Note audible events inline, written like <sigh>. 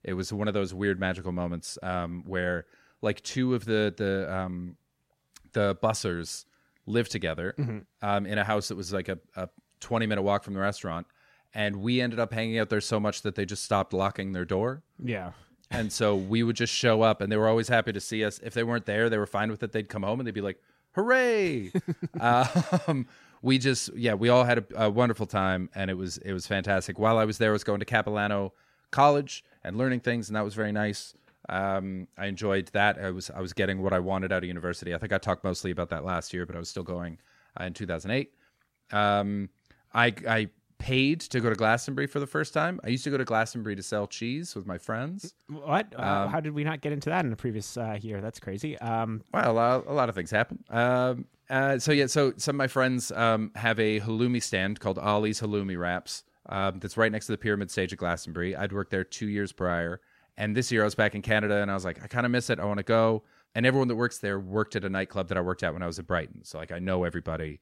It was one of those weird magical moments um, where like two of the the um, the bussers lived together mm-hmm. um, in a house that was like a twenty minute walk from the restaurant and we ended up hanging out there so much that they just stopped locking their door yeah <laughs> and so we would just show up and they were always happy to see us if they weren't there they were fine with it they'd come home and they'd be like hooray <laughs> um, we just yeah we all had a, a wonderful time and it was it was fantastic while i was there I was going to capilano college and learning things and that was very nice um, i enjoyed that i was i was getting what i wanted out of university i think i talked mostly about that last year but i was still going in 2008 um, i i paid to go to Glastonbury for the first time. I used to go to Glastonbury to sell cheese with my friends. What? Uh, um, how did we not get into that in a previous uh, year? That's crazy. Um, well, a lot of things happen. Um, uh, so yeah, so some of my friends um, have a halloumi stand called Ollie's Halloumi Wraps um, that's right next to the Pyramid Stage at Glastonbury. I'd worked there two years prior. And this year I was back in Canada and I was like, I kind of miss it. I want to go. And everyone that works there worked at a nightclub that I worked at when I was at Brighton. So like, I know everybody.